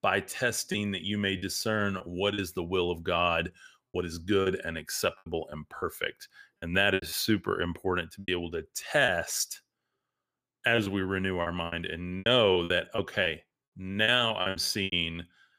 by testing that you may discern what is the will of God, what is good and acceptable and perfect. And that is super important to be able to test as we renew our mind and know that, okay, now I'm seeing,